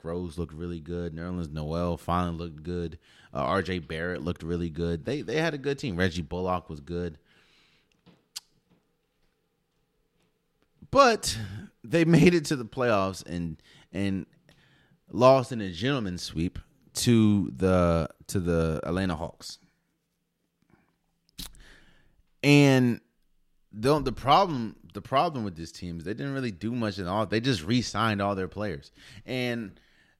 Rose looked really good. New Orleans Noel finally looked good. Uh, R.J. Barrett looked really good. They they had a good team. Reggie Bullock was good. But they made it to the playoffs and and lost in a gentleman's sweep to the to the Atlanta Hawks. And the the problem the problem with this team is they didn't really do much at all. They just re signed all their players. And